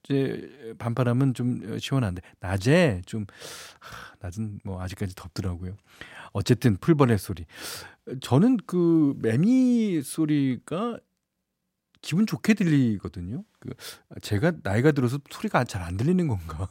밤바람은 좀 시원한데, 낮에, 좀, 하, 낮은, 뭐, 아직까지 덥더라고요. 어쨌든, 풀벌레 소리. 저는 그, 매미 소리가, 기분 좋게 들리거든요. 그, 제가, 나이가 들어서 소리가 잘안 들리는 건가?